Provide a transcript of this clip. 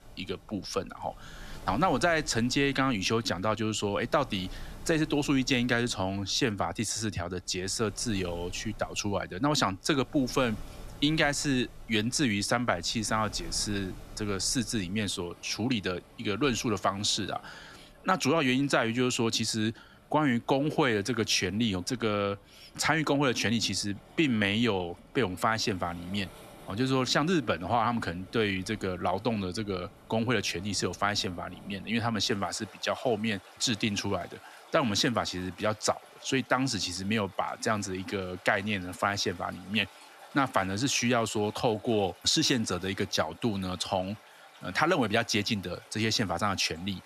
一个部分，然后。好，那我在承接刚刚宇修讲到，就是说，哎，到底这次多数意见应该是从宪法第四十四条的结社自由去导出来的。那我想这个部分应该是源自于三百七十三号解释这个四字里面所处理的一个论述的方式啊。那主要原因在于，就是说，其实关于工会的这个权利，有这个参与工会的权利，其实并没有被我们发在宪法里面。哦，就是说，像日本的话，他们可能对于这个劳动的这个工会的权利是有放在宪法里面的，因为他们宪法是比较后面制定出来的。但我们宪法其实比较早的，所以当时其实没有把这样子一个概念呢放在宪法里面。那反而是需要说，透过视宪者的一个角度呢，从呃他认为比较接近的这些宪法上的权利